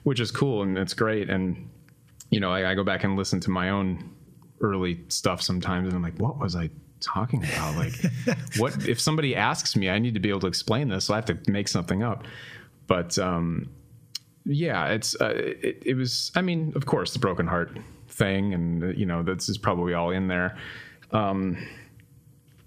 which is cool and it's great and you know i, I go back and listen to my own early stuff sometimes and i'm like what was i talking about like what if somebody asks me i need to be able to explain this so i have to make something up but um yeah it's uh, it, it was i mean of course the broken heart Thing and you know this is probably all in there, um,